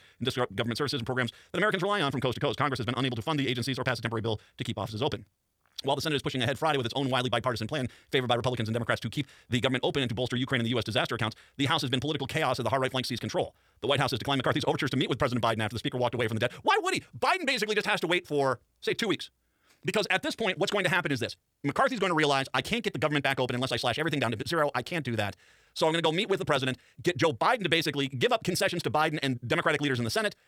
and disrupt government services and programs that Americans rely on from coast to coast. Congress has been unable to fund the agencies or pass a temporary bill to keep offices open. While the Senate is pushing ahead Friday with its own widely bipartisan plan favored by Republicans and Democrats to keep the government open and to bolster Ukraine and the U.S. disaster accounts, the House has been political chaos as the hard right flank sees control. The White House has declined McCarthy's overtures to meet with President Biden after the Speaker walked away from the debt. Why would he? Biden basically just has to wait for, say, two weeks. Because at this point, what's going to happen is this. McCarthy's going to realize I can't get the government back open unless I slash everything down to zero. I can't do that. So I'm going to go meet with the president, get Joe Biden to basically give up concessions to Biden and Democratic leaders in the Senate